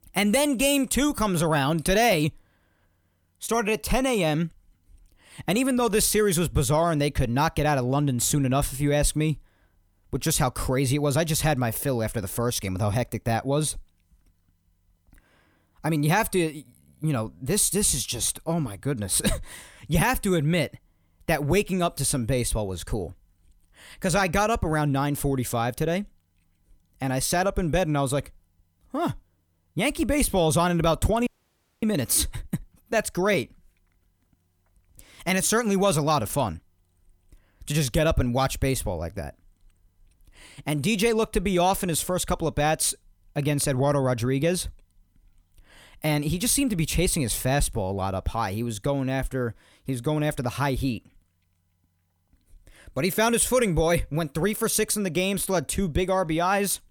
And then game two comes around today. Started at 10 AM. And even though this series was bizarre and they could not get out of London soon enough, if you ask me, with just how crazy it was, I just had my fill after the first game with how hectic that was. I mean you have to you know, this this is just oh my goodness. you have to admit that waking up to some baseball was cool. Cause I got up around 9.45 today, and I sat up in bed and I was like, huh. Yankee baseball is on in about 20 minutes. That's great. And it certainly was a lot of fun to just get up and watch baseball like that. And DJ looked to be off in his first couple of bats against Eduardo Rodriguez. And he just seemed to be chasing his fastball a lot up high. He was going after he was going after the high heat. But he found his footing, boy. Went three for six in the game, still had two big RBIs.